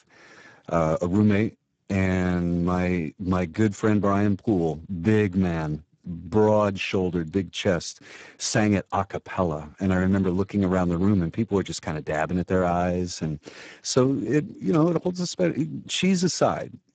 uh, a roommate and my my good friend brian poole big man broad-shouldered big chest sang it a cappella and i remember looking around the room and people were just kind of dabbing at their eyes and so it you know it holds a special cheese aside